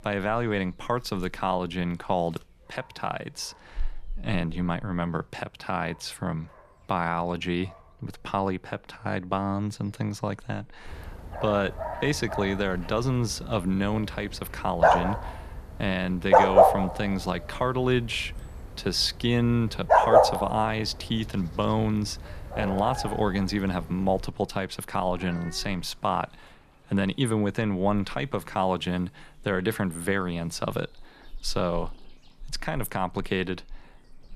by evaluating parts of the collagen called peptides and you might remember peptides from biology with polypeptide bonds and things like that but basically there are dozens of known types of collagen and they go from things like cartilage to skin to parts of eyes teeth and bones and lots of organs even have multiple types of collagen in the same spot and then even within one type of collagen there are different variants of it so it's kind of complicated.